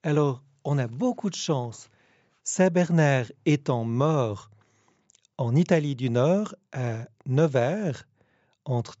Alors, on a beaucoup de chance. Saint-Bernard étant mort en Italie du Nord à Nevers, entre